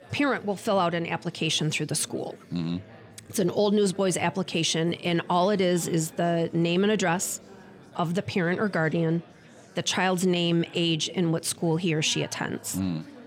parent will fill out an application through the school. Mm-hmm. It's an old newsboy's application, and all it is is the name and address of the parent or guardian, the child's name, age, and what school he or she attends.